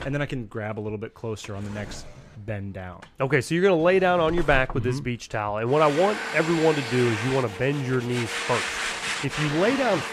and then i can grab a little bit closer on the next Bend down. Okay, so you're going to lay down on your back with mm-hmm. this beach towel, and what I want everyone to do is you want to bend your knees first. If you lay down